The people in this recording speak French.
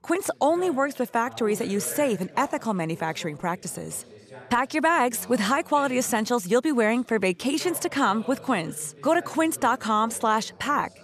Quince only works with factories that use safe and ethical manufacturing practices. Pack your bags with high-quality essentials you'll be wearing for vacations to come with Quince. Go to quince.com/pack